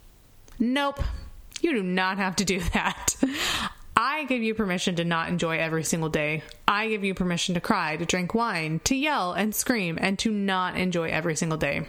Nope. You do not have to do that. I give you permission to not enjoy every single day. I give you permission to cry, to drink wine, to yell and scream and to not enjoy every single day.